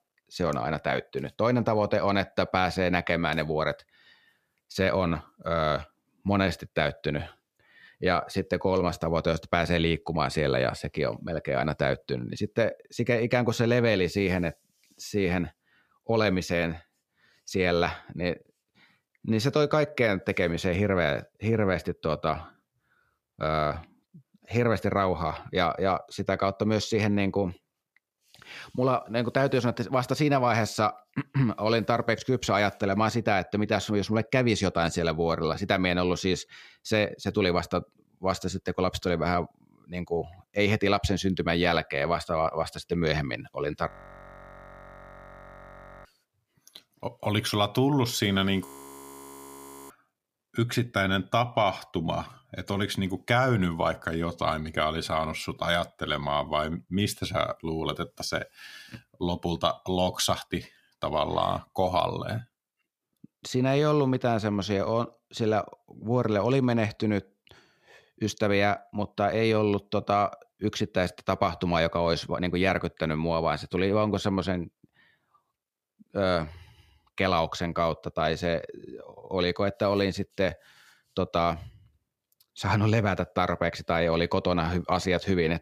se on aina täyttynyt. Toinen tavoite on, että pääsee näkemään ne vuoret. Se on ö, monesti täyttynyt. Ja sitten kolmas tavoite, josta pääsee liikkumaan siellä ja sekin on melkein aina täyttynyt. Niin sitten ikään kuin se leveli siihen, että siihen, olemiseen siellä, niin, niin se toi kaikkeen tekemiseen hirveä, hirveästi, tuota, hirveästi rauhaa, ja, ja sitä kautta myös siihen, niin kuin, mulla niin kuin täytyy sanoa, että vasta siinä vaiheessa olin tarpeeksi kypsä ajattelemaan sitä, että mitä jos mulle kävisi jotain siellä vuorilla, sitä mie ollut siis, se, se tuli vasta, vasta sitten, kun lapset oli vähän niin kuin, ei heti lapsen syntymän jälkeen vasta, vasta sitten myöhemmin olin tarpeeksi Oliko sulla tullut siinä niin kuin yksittäinen tapahtuma, että olisiko niin käynyt vaikka jotain, mikä oli saanut sut ajattelemaan vai mistä sä luulet, että se lopulta loksahti tavallaan kohalleen? Siinä ei ollut mitään semmoisia, sillä vuorille oli menehtynyt ystäviä, mutta ei ollut tuota yksittäistä tapahtumaa, joka olisi va- niin kuin järkyttänyt mua, vaan se tuli onko semmoisen kelauksen kautta tai se oliko, että olin sitten tota, saanut levätä tarpeeksi tai oli kotona hy- asiat hyvin,